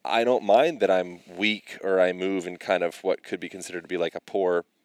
I don't mind that I'm weak or I move in kind of what could be considered to be like a poor